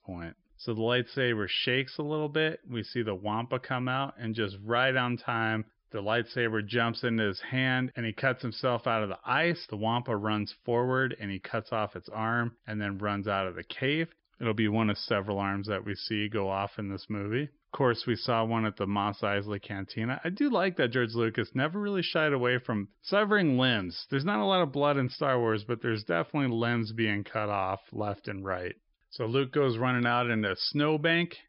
So the lightsaber shakes a little bit. We see the Wampa come out and just right on time, the lightsaber jumps into his hand and he cuts himself out of the ice. The Wampa runs forward and he cuts off its arm and then runs out of the cave. It'll be one of several arms that we see go off in this movie. Of course, we saw one at the Moss Isley Cantina. I do like that George Lucas never really shied away from severing limbs. There's not a lot of blood in Star Wars, but there's definitely limbs being cut off left and right. So Luke goes running out into a snowbank.